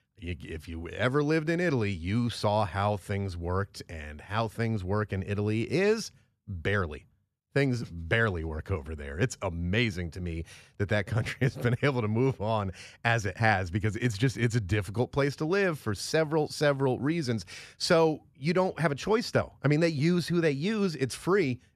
if you ever lived in Italy you saw how things worked and how things work in Italy is barely things barely work over there it's amazing to me that that country has been able to move on as it has because it's just it's a difficult place to live for several several reasons so you don't have a choice though i mean they use who they use it's free